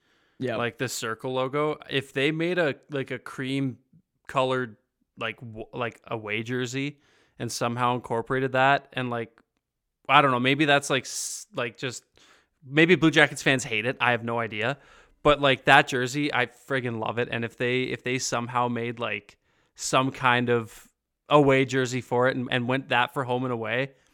Yeah. Like, the circle logo. If they made, a like, a cream-colored, like, w- like away jersey and somehow incorporated that and like i don't know maybe that's like like just maybe blue jackets fans hate it i have no idea but like that jersey i friggin love it and if they if they somehow made like some kind of away jersey for it and, and went that for home and away